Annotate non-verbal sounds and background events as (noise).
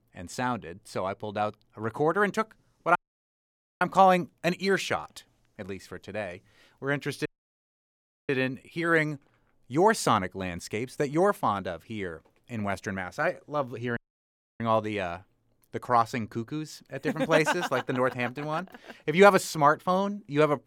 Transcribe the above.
and sounded. So I pulled out a recorder and took what I'm calling an earshot, at least for today. We're interested in hearing your sonic landscapes that you're fond of here in Western Mass. I love hearing all the. Uh, the crossing cuckoos at different places (laughs) like the northampton one if you have a smartphone you have a